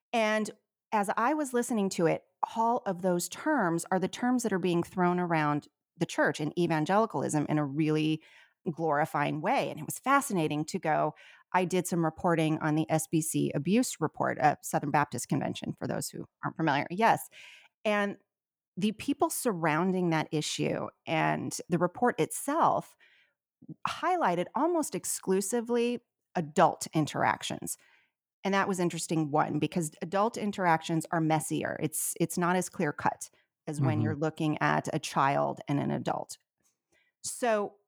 And as I was listening to it, all of those terms are the terms that are being thrown around the church and evangelicalism in a really glorifying way. And it was fascinating to go. I did some reporting on the SBC abuse report, a Southern Baptist convention, for those who aren't familiar. Yes. And the people surrounding that issue and the report itself highlighted almost exclusively adult interactions and that was interesting one because adult interactions are messier it's it's not as clear cut as mm-hmm. when you're looking at a child and an adult so